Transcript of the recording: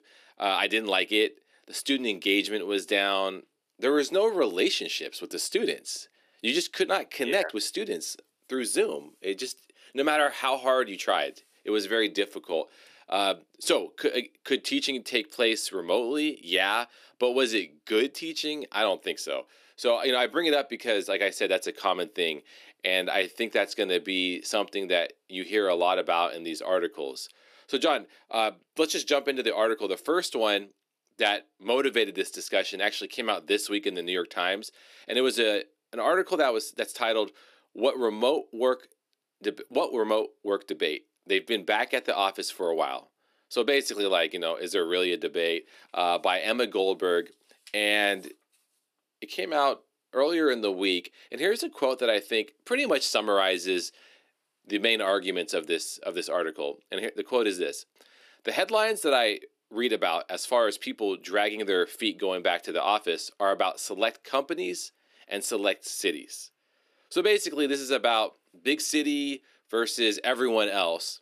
uh, i didn't like it the student engagement was down there was no relationships with the students you just could not connect yeah. with students through Zoom, it just no matter how hard you tried, it was very difficult. Uh, so could, could teaching take place remotely? Yeah, but was it good teaching? I don't think so. So you know, I bring it up because, like I said, that's a common thing, and I think that's going to be something that you hear a lot about in these articles. So John, uh, let's just jump into the article. The first one that motivated this discussion actually came out this week in the New York Times, and it was a an article that was that's titled. What remote work? De- what remote work debate? They've been back at the office for a while, so basically, like you know, is there really a debate? Uh, by Emma Goldberg, and it came out earlier in the week. And here's a quote that I think pretty much summarizes the main arguments of this of this article. And here, the quote is this: "The headlines that I read about as far as people dragging their feet going back to the office are about select companies and select cities." So basically, this is about big city versus everyone else,